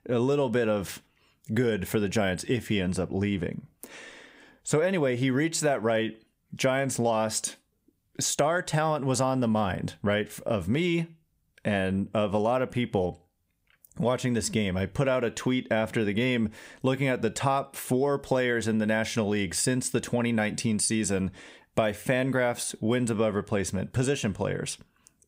a little bit of good for the Giants if he ends up leaving. So anyway, he reached that right. Giants lost. Star talent was on the mind, right? Of me. And of a lot of people watching this game, I put out a tweet after the game, looking at the top four players in the National League since the 2019 season by FanGraphs wins above replacement position players,